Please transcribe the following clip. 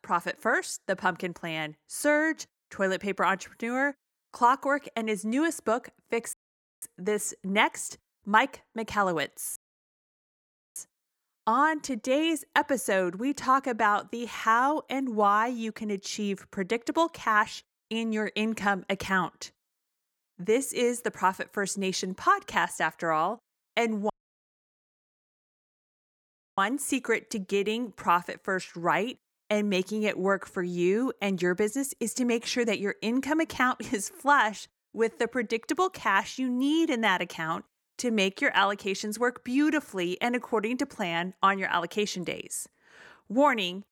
Profit First, The Pumpkin Plan, Surge, Toilet Paper Entrepreneur, Clockwork, and his newest book, Fix This Next, Mike Michalowitz. On today's episode, we talk about the how and why you can achieve predictable cash in your income account. This is the Profit First Nation podcast, after all, and one secret to getting Profit First right. And making it work for you and your business is to make sure that your income account is flush with the predictable cash you need in that account to make your allocations work beautifully and according to plan on your allocation days. Warning